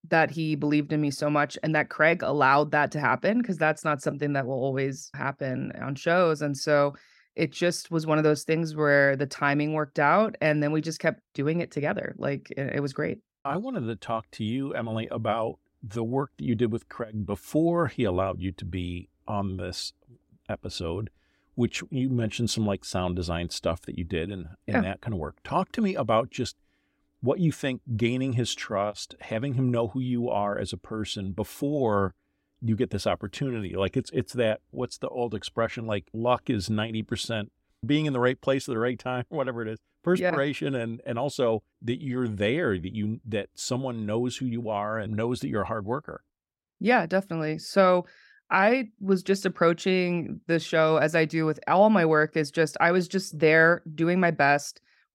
that he believed in me so much and that craig allowed that to happen because that's not something that will always happen on shows and so it just was one of those things where the timing worked out and then we just kept doing it together. Like it was great. I wanted to talk to you, Emily, about the work that you did with Craig before he allowed you to be on this episode, which you mentioned some like sound design stuff that you did and, and yeah. that kind of work. Talk to me about just what you think gaining his trust, having him know who you are as a person before you get this opportunity like it's it's that what's the old expression like luck is 90% being in the right place at the right time whatever it is perspiration yeah. and and also that you're there that you that someone knows who you are and knows that you're a hard worker yeah definitely so i was just approaching the show as i do with all my work is just i was just there doing my best